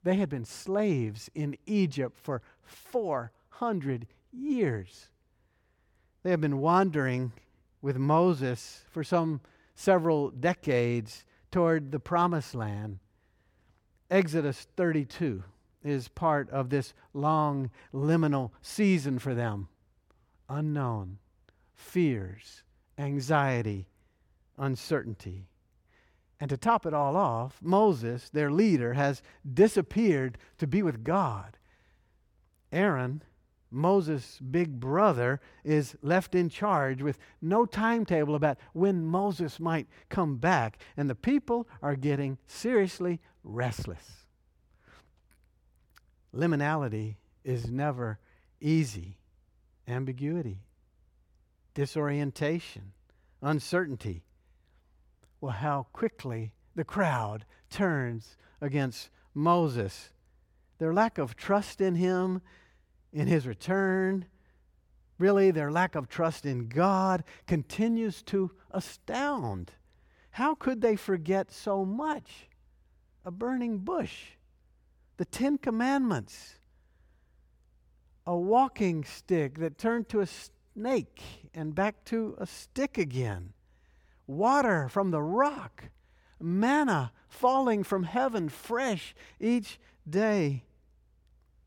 They had been slaves in Egypt for 400 years. They had been wandering with Moses for some. Several decades toward the promised land. Exodus 32 is part of this long liminal season for them. Unknown, fears, anxiety, uncertainty. And to top it all off, Moses, their leader, has disappeared to be with God. Aaron. Moses' big brother is left in charge with no timetable about when Moses might come back, and the people are getting seriously restless. Liminality is never easy. Ambiguity, disorientation, uncertainty. Well, how quickly the crowd turns against Moses, their lack of trust in him. In his return, really their lack of trust in God continues to astound. How could they forget so much? A burning bush, the Ten Commandments, a walking stick that turned to a snake and back to a stick again, water from the rock, manna falling from heaven fresh each day.